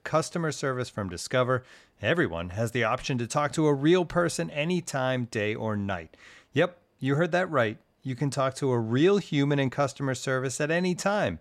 customer service from Discover, everyone has the option to talk to a real person anytime, day or night. Yep, you heard that right. You can talk to a real human in customer service at any time.